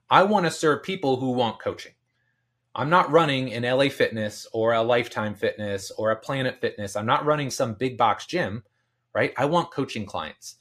I want to serve people who want coaching. I'm not running an LA fitness or a lifetime fitness or a planet fitness. I'm not running some big box gym, right? I want coaching clients.